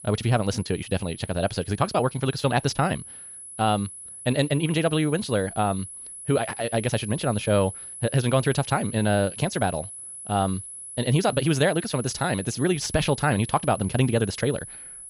Uh, which if you haven't listened to it, you should definitely check out that episode. Because he talks about working for Lucasfilm at this time. Um and and, and even J. W. Winsler, um, who I, I I guess I should mention on the show. Has been going through a tough time in a cancer battle, um, and and he was up, but he was there at Lucasfilm at this time, at this really special time, and he talked about them cutting together this trailer.